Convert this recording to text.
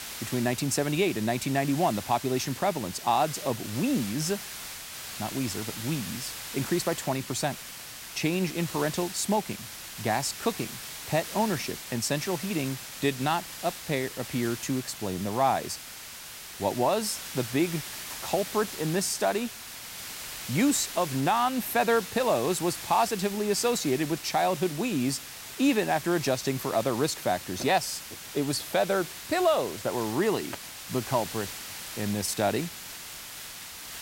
and 1991, the population prevalence, odds of wheeze, not wheezer, but wheeze, increased by 20%. Change in parental smoking, gas cooking, Pet ownership and central heating did not appear to explain the rise. What was the big culprit in this study? Use of non feather pillows was positively associated with childhood wheeze, even after adjusting for other risk factors. Yes, it was feather pillows that were really the culprit in this study.